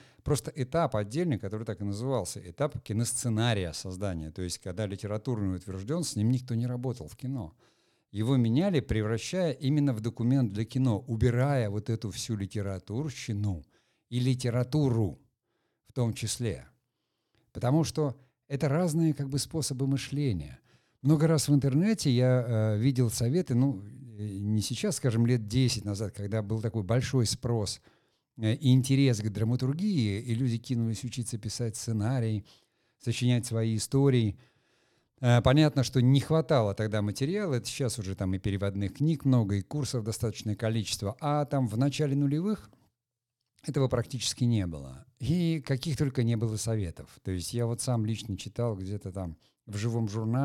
просто этап отдельный, который так и назывался, этап киносценария создания. То есть, когда литературный утвержден, с ним никто не работал в кино. Его меняли, превращая именно в документ для кино, убирая вот эту всю литературщину и литературу в том числе. Потому что это разные как бы способы мышления. Много раз в интернете я видел советы, ну, не сейчас, скажем, лет 10 назад, когда был такой большой спрос и интерес к драматургии, и люди кинулись учиться писать сценарий, сочинять свои истории. Понятно, что не хватало тогда материала. Это сейчас уже там и переводных книг, много, и курсов достаточное количество, а там в начале нулевых этого практически не было. И каких только не было советов. То есть я вот сам лично читал где-то там. В живом